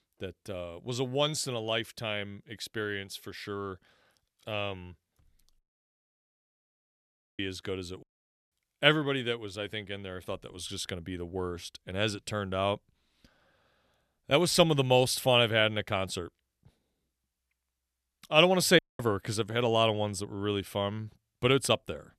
That uh, was a once in a lifetime experience for sure. Um, be as good as it Everybody that was, I think, in there thought that was just going to be the worst. And as it turned out, that was some of the most fun I've had in a concert. I don't want to say ever because I've had a lot of ones that were really fun, but it's up there.